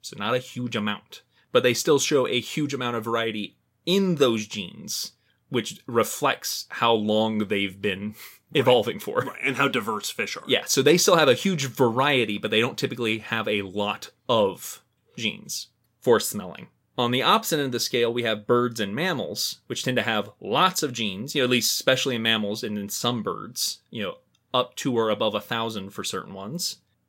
so not a huge amount, but they still show a huge amount of variety in those genes, which reflects how long they've been right. evolving for right. and how diverse fish are. Yeah, so they still have a huge variety, but they don't typically have a lot of genes for smelling. On the opposite end of the scale, we have birds and mammals, which tend to have lots of genes. You know, at least especially in mammals, and in some birds, you know, up to or above a thousand for certain ones